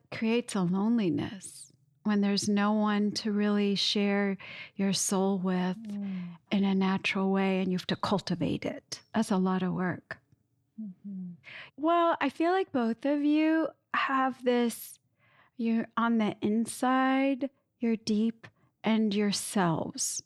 creates a loneliness when there's no one to really share your soul with mm. in a natural way, and you have to cultivate it. That's a lot of work. Mm-hmm. Well, I feel like both of you have this. You're on the inside, you're deep, and yourselves,